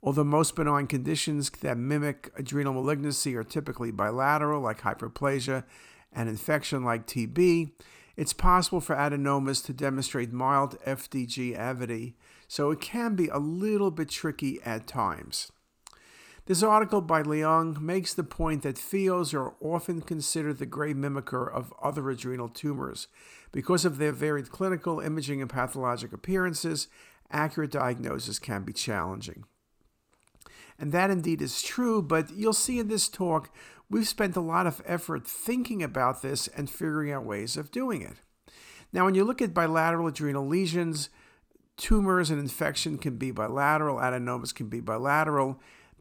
Although most benign conditions that mimic adrenal malignancy are typically bilateral, like hyperplasia, and infection, like TB. It's possible for adenomas to demonstrate mild FDG avidity, so it can be a little bit tricky at times. This article by Liang makes the point that Pheos are often considered the gray mimicker of other adrenal tumors. Because of their varied clinical, imaging, and pathologic appearances, accurate diagnosis can be challenging. And that indeed is true, but you'll see in this talk, we've spent a lot of effort thinking about this and figuring out ways of doing it. Now, when you look at bilateral adrenal lesions, tumors and infection can be bilateral, adenomas can be bilateral.